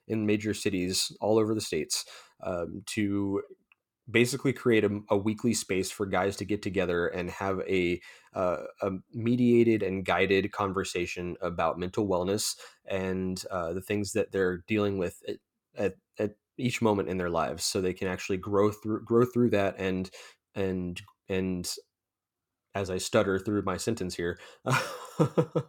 in major cities all over the States um, to basically create a, a weekly space for guys to get together and have a, uh, a mediated and guided conversation about mental wellness and uh, the things that they're dealing with at, at, at each moment in their lives so they can actually grow through grow through that and and and as i stutter through my sentence here